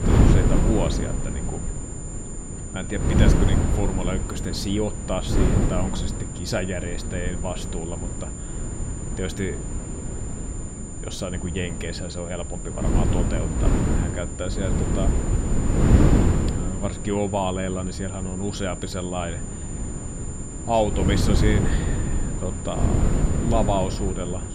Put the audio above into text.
useita vuosia, että niin kuin, mä en tiedä, pitäisikö niin Formula 1 sijoittaa siihen tai onko se sitten kisajärjestäjien vastuulla, mutta tietysti jossain niin kuin jenkeissä se on helpompi varmaan toteuttaa, mutta nehän käyttää siellä tota, varsinkin ovaaleilla, niin siellähän on useampi sellainen auto, missä on siinä. Lavausuudella